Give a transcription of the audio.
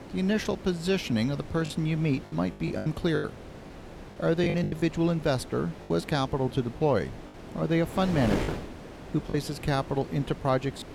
The initial positioning of the person you meet might be unclear. Are they an individual investor who has capital to deploy? Are they a fund manager? Who places capital into projects